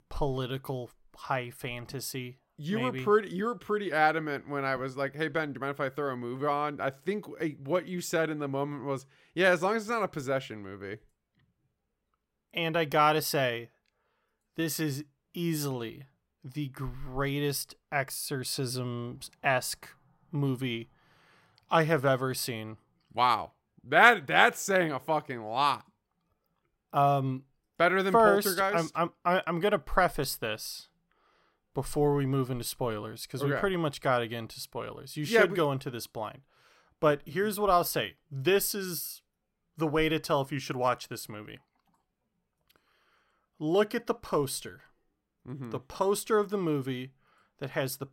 political high fantasy. You maybe. were pretty you were pretty adamant when I was like, "Hey, Ben, do you mind if I throw a movie on?" I think what you said in the moment was, "Yeah, as long as it's not a possession movie." And I gotta say. This is easily the greatest exorcism-esque movie I have ever seen. Wow. That, that's saying a fucking lot. Um, Better than First, I'm, I'm, I'm going to preface this before we move into spoilers. Because okay. we pretty much got to get into spoilers. You yeah, should go you... into this blind. But here's what I'll say. This is the way to tell if you should watch this movie. Look at the poster. Mm-hmm. The poster of the movie that has the